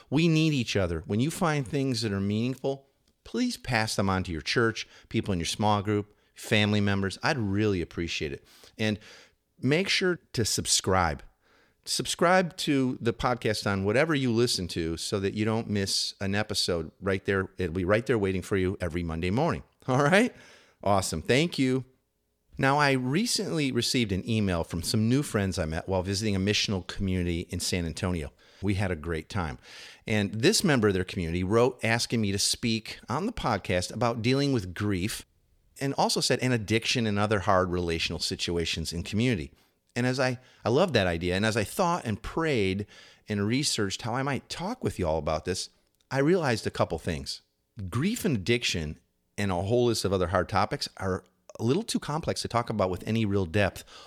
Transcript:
We need each other. When you find things that are meaningful, please pass them on to your church, people in your small group, family members. I'd really appreciate it. And Make sure to subscribe. Subscribe to the podcast on whatever you listen to so that you don't miss an episode right there. It'll be right there waiting for you every Monday morning. All right? Awesome. Thank you. Now, I recently received an email from some new friends I met while visiting a missional community in San Antonio. We had a great time. And this member of their community wrote asking me to speak on the podcast about dealing with grief. And also said an addiction and other hard relational situations in community. And as I I love that idea. And as I thought and prayed and researched how I might talk with y'all about this, I realized a couple things. Grief and addiction and a whole list of other hard topics are a little too complex to talk about with any real depth,